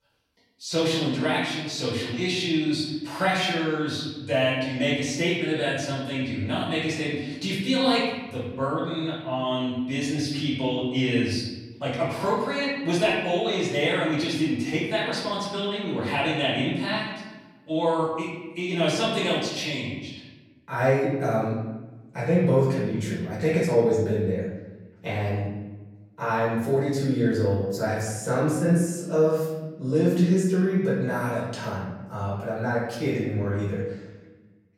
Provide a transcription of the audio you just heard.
social interaction, social issues, pressures that do you make a statement about something? Do you not make a statement? Do you feel like the burden on business people is like appropriate? Was that always there and we just didn't take that responsibility? We were having that impact or it, it, you know, something else changed? I um I think both can be true. I think it's always been there. And I'm 42 years old, so I have some sense of Lived history, but not a ton. Uh, but I'm not a kid anymore either.